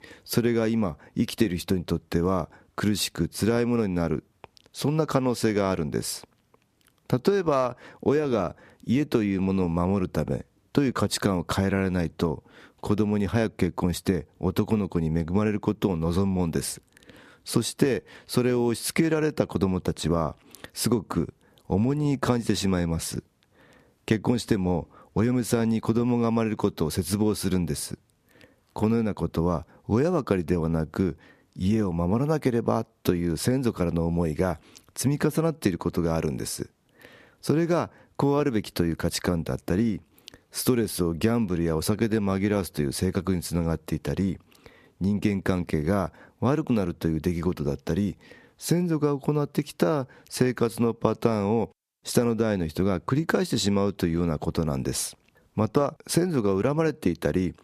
それが今生きている人にとっては苦しくつらいものになるそんな可能性があるんです。例えば親が家というものを守るためという価値観を変えられないと子供に早く結婚して男の子に恵まれることを望むものです。そそししてれれを押し付けらたた子供たちはすごく重荷に感じてしまいます結婚してもお嫁さんに子供が生まれることを切望するんですこのようなことは親ばかりではなく家を守らなければという先祖からの思いが積み重なっていることがあるんですそれがこうあるべきという価値観だったりストレスをギャンブルやお酒で紛らわすという性格につながっていたり人間関係が悪くなるという出来事だったり先祖が行ってきた生活のパターンを下の代の人が繰り返してしまうというようなことなんですまた先祖が恨まれていたり